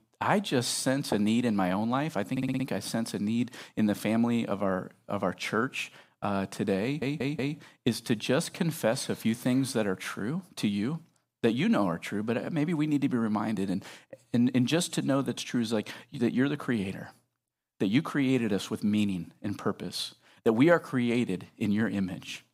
I just sense a need in my own life. i think i sense a need in the family of our, of our church uh, today is to just confess a few things that are true to you. That you know are true, but maybe we need to be reminded. And, and, and just to know that's true is like that you're the creator, that you created us with meaning and purpose, that we are created in your image.